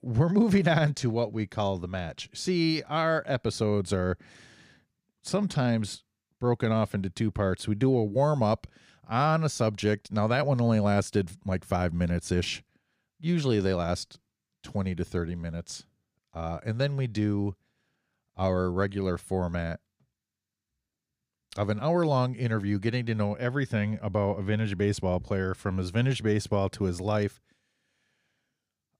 we're moving on to what we call the match see our episodes are sometimes broken off into two parts we do a warm-up on a subject now that one only lasted like five minutes ish usually they last 20 to 30 minutes uh and then we do our regular format of an hour-long interview getting to know everything about a vintage baseball player from his vintage baseball to his life